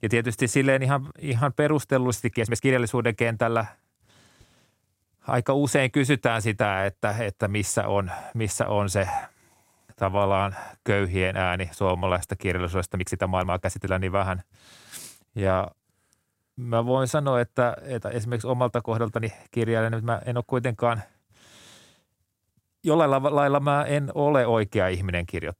Ja tietysti silleen ihan, ihan perustellustikin esimerkiksi kirjallisuuden kentällä aika usein kysytään sitä, että, että missä, on, missä, on, se tavallaan köyhien ääni suomalaista kirjallisuudesta, miksi sitä maailmaa käsitellään niin vähän. Ja mä voin sanoa, että, että, esimerkiksi omalta kohdaltani kirjallinen, että mä en ole kuitenkaan Jollain lailla mä en ole oikea ihminen